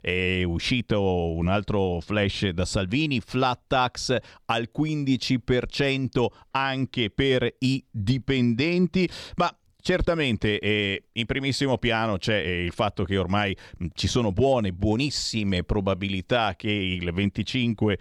è uscito un altro flash da Salvini, flat tax al 15% anche per i dipendenti. Ma... Certamente eh, in primissimo piano, c'è il fatto che ormai ci sono buone buonissime probabilità che il 25